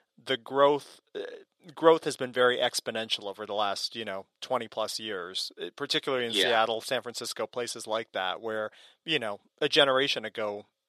the growth uh, growth has been very exponential over the last you know 20 plus years particularly in yeah. seattle san francisco places like that where you know a generation ago